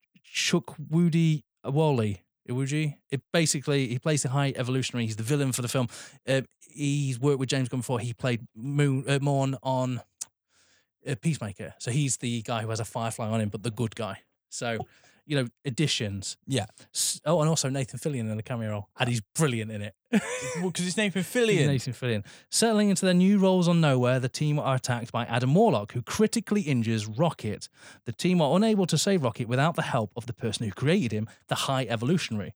chuck woody uh, wally iuji it basically he plays the high evolutionary he's the villain for the film um, he's worked with james gunn before he played Morn uh, Moon on uh, peacemaker so he's the guy who has a firefly on him but the good guy so, you know, additions. Yeah. Oh, and also Nathan Fillion in the cameo role. And he's brilliant in it. Because it's Nathan Fillion. He's Nathan Fillion. Settling into their new roles on Nowhere, the team are attacked by Adam Warlock, who critically injures Rocket. The team are unable to save Rocket without the help of the person who created him, the high evolutionary.